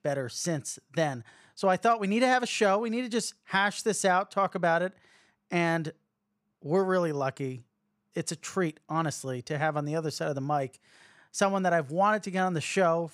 better since then. So I thought we need to have a show, we need to just hash this out, talk about it, and we're really lucky. It's a treat honestly to have on the other side of the mic someone that I've wanted to get on the show